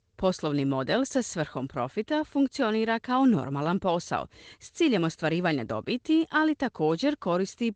Poslovni model sa svrhom profita funkcionira kao normalan posao, s ciljem ostvarivanja dobiti, ali također koristi